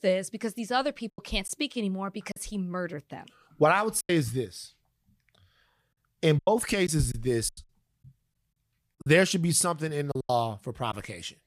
is because these other people can't speak anymore because he murdered them. What I would say is this. In both cases is this there should be something in the law for provocation.